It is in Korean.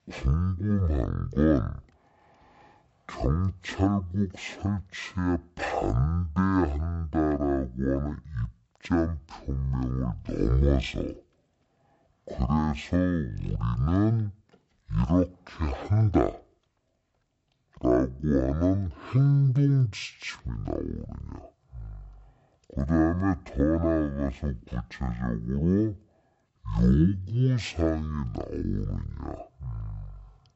궁금한 건 경찰국 설치에 반대한다라고 하는 입장 표명을 넘어서 그래서 우리는 이렇게 한다라고 하는 행동 지침이 나오느냐. 그 다음에 더 나아가서 구체적으로 요구사항이 나오느냐.